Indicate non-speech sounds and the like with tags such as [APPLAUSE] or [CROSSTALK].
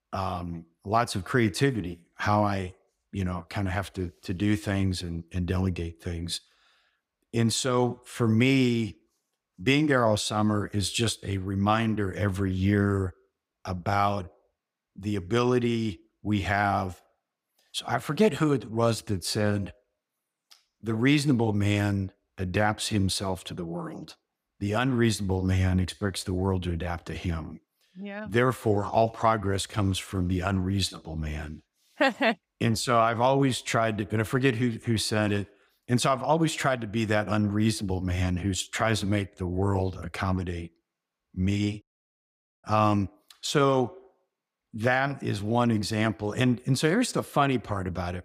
um, lots of creativity how i you know kind of have to to do things and, and delegate things and so for me being there all summer is just a reminder every year about the ability we have so i forget who it was that said the reasonable man adapts himself to the world. The unreasonable man expects the world to adapt to him. Yeah. Therefore, all progress comes from the unreasonable man. [LAUGHS] and so I've always tried to, and I forget who, who said it. And so I've always tried to be that unreasonable man who tries to make the world accommodate me. Um, so that is one example. And, and so here's the funny part about it.